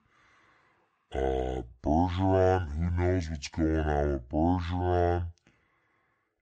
Uh, Bergeron, who knows what's going on with Bergeron?